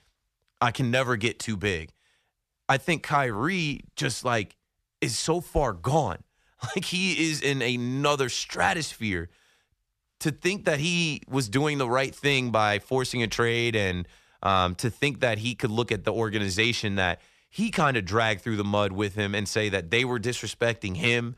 I can never get too big. I think Kyrie just like is so far gone, like he is in another stratosphere. To think that he was doing the right thing by forcing a trade, and um, to think that he could look at the organization that he kind of dragged through the mud with him and say that they were disrespecting him